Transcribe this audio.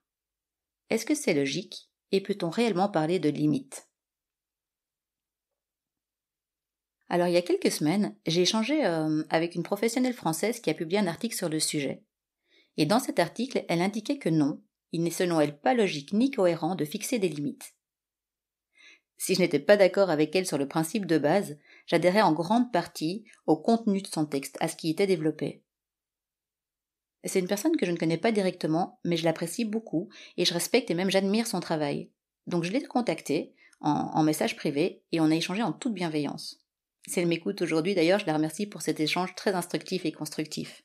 Est-ce que c'est logique Et peut-on réellement parler de limites Alors, il y a quelques semaines, j'ai échangé euh, avec une professionnelle française qui a publié un article sur le sujet. Et dans cet article, elle indiquait que non, il n'est selon elle pas logique ni cohérent de fixer des limites. Si je n'étais pas d'accord avec elle sur le principe de base, j'adhérais en grande partie au contenu de son texte, à ce qui était développé. C'est une personne que je ne connais pas directement, mais je l'apprécie beaucoup, et je respecte et même j'admire son travail. Donc je l'ai contactée en, en message privé, et on a échangé en toute bienveillance. Si elle m'écoute aujourd'hui, d'ailleurs, je la remercie pour cet échange très instructif et constructif